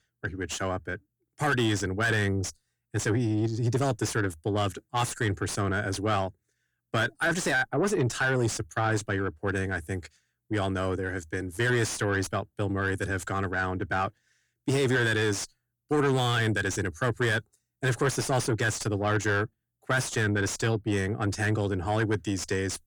where he would show up at parties and weddings. And so he, he developed this sort of beloved off screen persona as well. But I have to say I wasn't entirely surprised by your reporting. I think we all know there have been various stories about Bill Murray that have gone around about behavior that is borderline, that is inappropriate. And of course this also gets to the larger question that is still being untangled in Hollywood these days